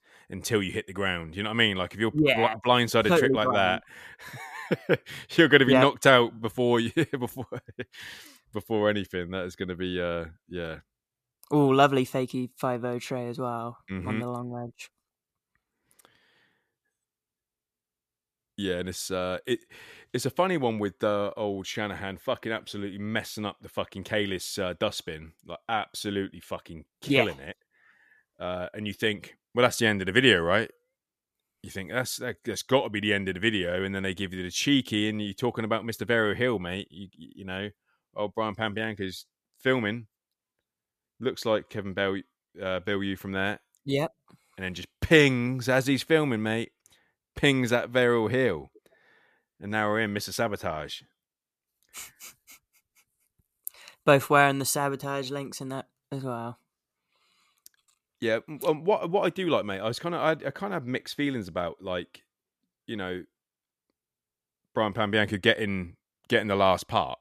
until you hit the ground. You know what I mean? Like if you're yeah, p- bl- blindsided totally a trick blind. like that, you're gonna be yeah. knocked out before you before. before anything that is going to be uh yeah oh lovely fakey five o tray as well mm-hmm. on the long range yeah and it's uh it, it's a funny one with the uh, old shanahan fucking absolutely messing up the fucking Kalis uh, dustbin like absolutely fucking killing yeah. it uh and you think well that's the end of the video right you think that's, that's got to be the end of the video and then they give you the cheeky and you're talking about mr vero hill mate you you know Oh Brian is filming. Looks like Kevin Bell uh Bill, you from there. Yep. And then just pings as he's filming, mate. Pings at Vero Hill. And now we're in Mr. Sabotage. Both wearing the sabotage links in that as well. Yeah, what what I do like, mate, I was kinda I, I kinda have mixed feelings about like, you know, Brian Pambianko getting getting the last part.